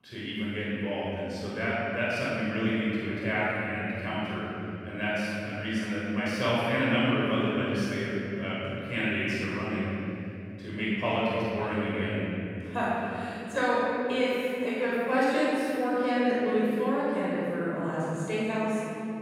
to even get involved and so that that's something we really need to attack and counter and that's a reason that myself and a number of other legislator uh, candidates are running to make politics boring again so if, if you have questions for candidate louis flora candidate for alaska state house